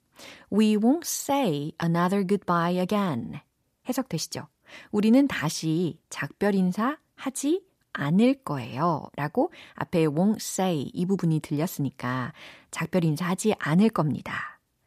We won't say another goodbye again. 해석되시죠? 우리는 다시 작별인사 하지 않을 거예요. 라고 앞에 won't say 이 부분이 들렸으니까 작별인사 하지 않을 겁니다.